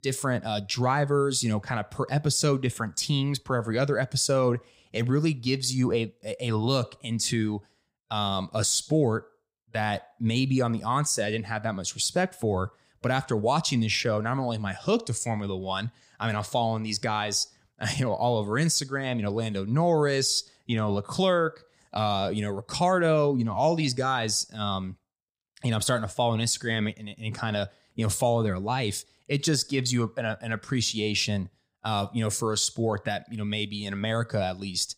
different uh drivers you know kind of per episode different teams per every other episode it really gives you a a look into um a sport that maybe on the onset i didn't have that much respect for but after watching this show not only am i hooked to formula one i mean i'm following these guys you know all over instagram you know lando norris you know leclerc uh you know ricardo you know all these guys um you know i'm starting to follow on instagram and and kind of you know, follow their life. It just gives you a, an, an appreciation, uh, you know, for a sport that you know maybe in America at least